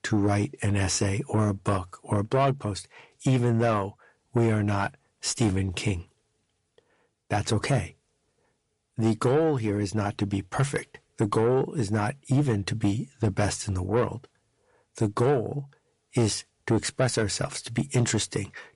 to write an essay or a book or a blog post even though we are not Stephen King. That's okay. The goal here is not to be perfect. The goal is not even to be the best in the world. The goal is to express ourselves, to be interesting,